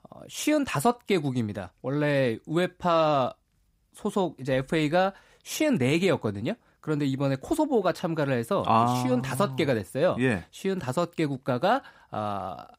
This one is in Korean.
쉬운 다섯 개국입니다. 원래 우에파 소속 이제 FA가 쉬운 네 개였거든요. 그런데 이번에 코소보가 참가를 해서 쉬운 아~ 다섯 개가 됐어요. 쉬운 다섯 개 국가가